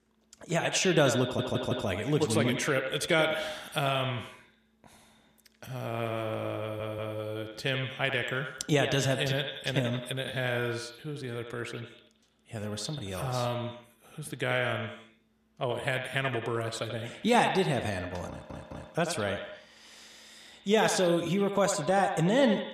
Yeah, it sure does look like it. Looks, looks like a trip. It's got, um, uh, Tim Heidecker. Yeah, it does have in t- it, and Tim. It, and it has who's the other person? Yeah, there was somebody else. Um, who's the guy on? Oh, it had Hannibal Barres. I think. Yeah, it did have Hannibal in it. That's right. Yeah. So he requested that, and then,